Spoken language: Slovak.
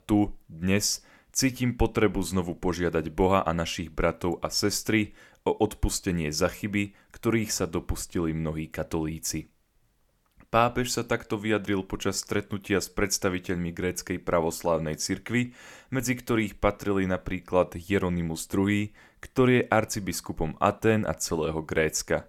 tu, dnes, cítim potrebu znovu požiadať Boha a našich bratov a sestry o odpustenie za chyby, ktorých sa dopustili mnohí katolíci. Pápež sa takto vyjadril počas stretnutia s predstaviteľmi gréckej pravoslávnej cirkvy, medzi ktorých patrili napríklad Jeronimus II, ktorý je arcibiskupom Atén a celého Grécka.